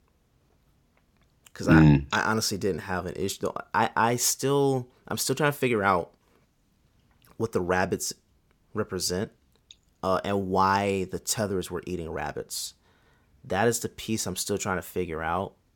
because I, mm. I honestly didn't have an issue though I, I still i'm still trying to figure out what the rabbits represent uh, and why the tethers were eating rabbits that is the piece i'm still trying to figure out uh,